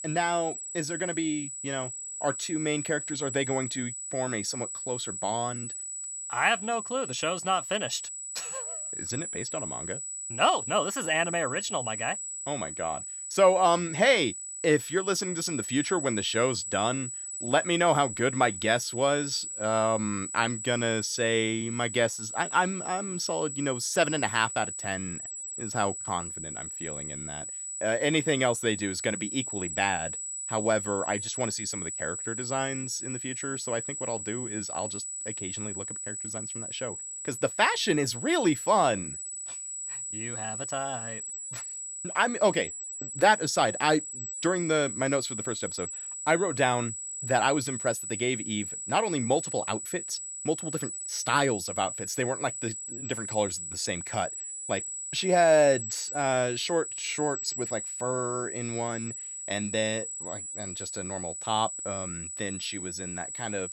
and now is there going to be you know our two main characters? Are they going to form a somewhat closer bond? I have no clue. The show's not finished. Isn't it based on a manga? No, no, this is anime original, my guy. Oh my god! So um, hey. If you're listening to this in the future when the show's done, let me know how good my guess was. Um, I'm gonna say my guess is I, I'm I'm solid, you know, seven and a half out of 10 is how confident I'm feeling in that. Uh, anything else they do is gonna be equally bad. However, I just wanna see some of the character designs in the future. So I think what I'll do is I'll just occasionally look up character designs from that show. Cause the fashion is really fun. you have a type. I'm okay. That aside, I during the my notes for the first episode, I wrote down that I was impressed that they gave Eve not only multiple outfits, multiple different styles of outfits. They weren't like the different colors of the same cut, like she had uh, short shorts with like fur in one and then like and just a normal top. Um then she was in that kind of